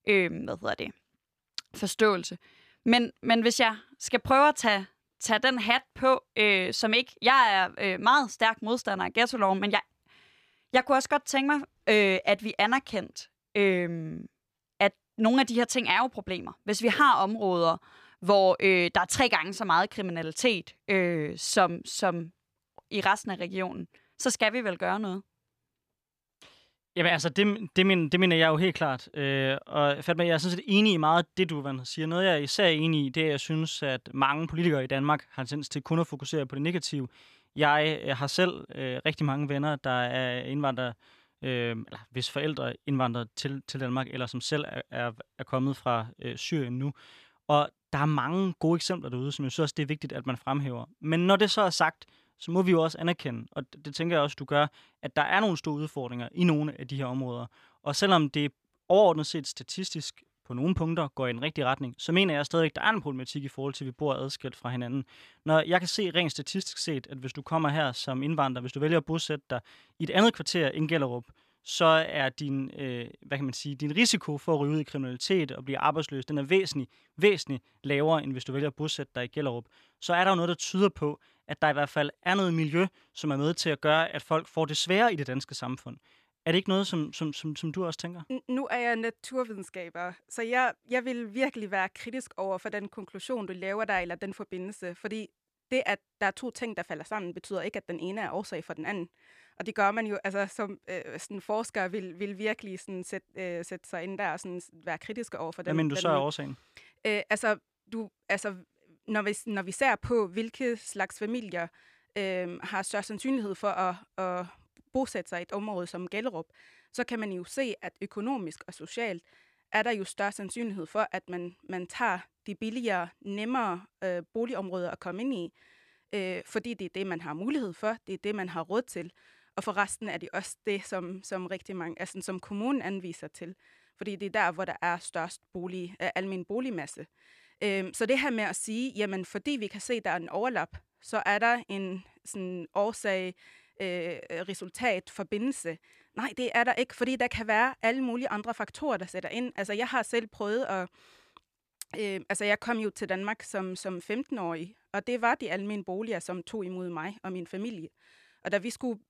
øh, hvad hedder det? forståelse. Men, men hvis jeg skal prøve at tage, tage den hat på, øh, som ikke. Jeg er øh, meget stærk modstander af ghetto-loven, men jeg, jeg kunne også godt tænke mig, øh, at vi anerkendte, øh, at nogle af de her ting er jo problemer. Hvis vi har områder, hvor øh, der er tre gange så meget kriminalitet øh, som, som i resten af regionen, så skal vi vel gøre noget. Jamen altså, det, det mener jeg jo helt klart, og jeg er sådan set enig i meget af det, du siger. Noget, jeg er især enig i, det er, at jeg synes, at mange politikere i Danmark har tendens til kun at fokusere på det negative. Jeg har selv rigtig mange venner, der er indvandrere, eller hvis forældre er til Danmark, eller som selv er kommet fra Syrien nu, og der er mange gode eksempler derude, som jeg synes også, det er vigtigt, at man fremhæver. Men når det så er sagt så må vi jo også anerkende, og det tænker jeg også, at du gør, at der er nogle store udfordringer i nogle af de her områder. Og selvom det overordnet set statistisk på nogle punkter går i en rigtig retning, så mener jeg stadig, at der er en problematik i forhold til, at vi bor adskilt fra hinanden. Når jeg kan se rent statistisk set, at hvis du kommer her som indvandrer, hvis du vælger at bosætte dig i et andet kvarter end Gellerup, så er din, hvad kan man sige, din risiko for at ryge ud i kriminalitet og blive arbejdsløs, den er væsentligt væsentlig lavere, end hvis du vælger at bosætte dig i Gellerup. Så er der jo noget, der tyder på, at der i hvert fald er noget miljø, som er med til at gøre, at folk får det sværere i det danske samfund. Er det ikke noget, som, som, som, som du også tænker? Nu er jeg naturvidenskaber. Så jeg, jeg vil virkelig være kritisk over for den konklusion, du laver dig eller den forbindelse. Fordi det, at der er to ting, der falder sammen, betyder ikke, at den ene er årsag for den anden. Og det gør man jo, altså, som en øh, forsker vil, vil virkelig sætte øh, sig ind der og være kritisk over for jeg den. Men du den, så er årsagen? Øh, Altså du altså. Når vi, når vi ser på hvilke slags familier øh, har størst sandsynlighed for at, at bosætte sig i et område som Gellerup, så kan man jo se, at økonomisk og socialt er der jo størst sandsynlighed for, at man, man tager de billigere, nemmere øh, boligområder at komme ind i, øh, fordi det er det man har mulighed for, det er det man har råd til. Og for resten er det også det, som, som rigtig mange, altså som kommunen anviser til, fordi det er der hvor der er størst bolig, almen boligmasse så det her med at sige, jamen fordi vi kan se, at der er en overlap, så er der en sådan, årsag øh, resultat, forbindelse. Nej, det er der ikke, fordi der kan være alle mulige andre faktorer, der sætter ind. Altså, jeg har selv prøvet at... Øh, altså, jeg kom jo til Danmark som, som 15-årig, og det var de almindelige boliger, som tog imod mig og min familie. Og da vi skulle